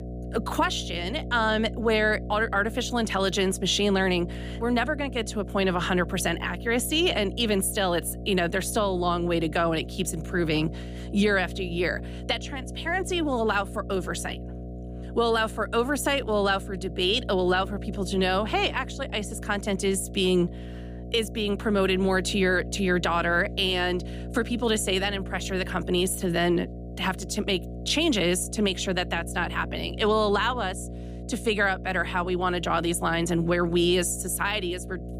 a question um, where artificial intelligence machine learning we're never going to get to a point of 100% accuracy and even still it's you know there's still a long way to go and it keeps improving year after year that transparency will allow for oversight will allow for oversight will allow for debate it will allow for people to know hey actually isis content is being is being promoted more to your to your daughter and for people to say that and pressure the companies to then to have to t- make changes to make sure that that's not happening it will allow us to figure out better how we want to draw these lines and where we as society as we're